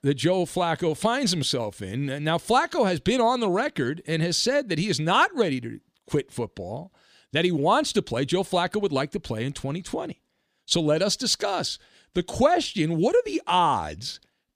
that joe flacco finds himself in now flacco has been on the record and has said that he is not ready to quit football that he wants to play joe flacco would like to play in 2020 so let us discuss the question what are the odds